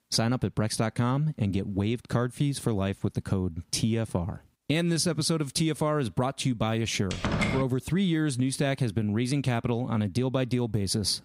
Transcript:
Sign up at Brex.com and get waived card fees for life with the code TFR. And this episode of TFR is brought to you by Assure. For over three years, Newstack has been raising capital on a deal by deal basis,